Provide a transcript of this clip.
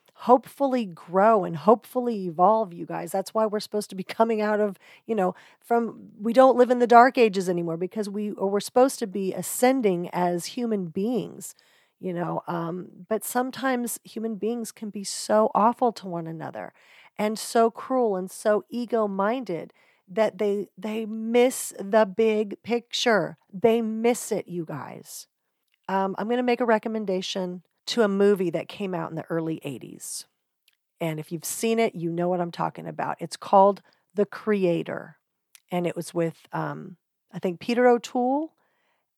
hopefully grow and hopefully evolve, you guys. That's why we're supposed to be coming out of you know from we don't live in the dark ages anymore because we or we're supposed to be ascending as human beings. You know, um, but sometimes human beings can be so awful to one another, and so cruel and so ego-minded that they they miss the big picture. They miss it, you guys. Um, I'm gonna make a recommendation to a movie that came out in the early '80s, and if you've seen it, you know what I'm talking about. It's called The Creator, and it was with um, I think Peter O'Toole